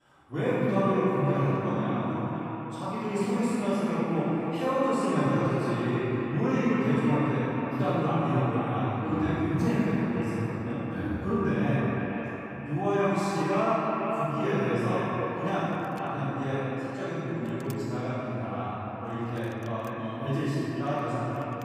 왜 무단으로 공개하는 를 거냐 이거 자기들이 사겼으면 사겼고 헤어졌으면 헤어졌지 왜 이걸 대중한테 무단으로 알리는 거냐 그것 때문에 음. 굉장히 크게 논의됐었거든요 네. 그런데 유아영 씨가 거기에 대해서 그냥 아, 그냥 우리의 사적인 부분이고 지나간 일이다. 뭐 이렇게 어, 이 LJC가 더 이상 포,